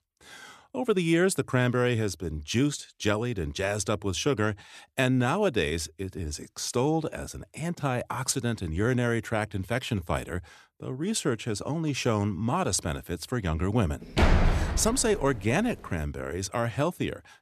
Over the years, the cranberry has been juiced, jellied, and jazzed up with sugar, and nowadays it is extolled as an antioxidant and urinary tract infection fighter, though research has only shown modest benefits for younger women. Some say organic cranberries are healthier